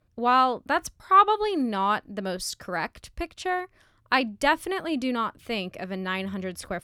While that's probably not the most correct picture, I definitely do not think of a 900